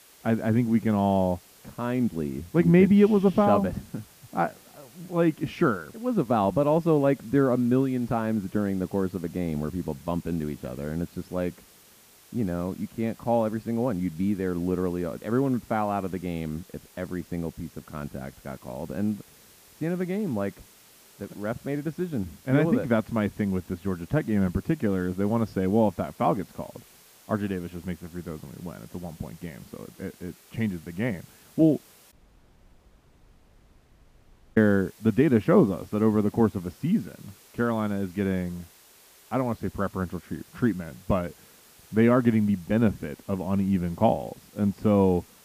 I, I think we can all kindly like maybe it was a foul. I, like, sure. It was a foul, but also, like, there are a million times during the course of a game where people bump into each other. And it's just like, you know, you can't call every single one. You'd be there literally. Everyone would foul out of the game if every single piece of contact got called. And it's the end of a game. Like, the refs made a decision and I, I think it. that's my thing with this georgia tech game in particular is they want to say well if that foul gets called rj davis just makes the free throws and we win it's a one point game so it, it, it changes the game well where the data shows us that over the course of a season carolina is getting i don't want to say preferential treat, treatment but they are getting the benefit of uneven calls and so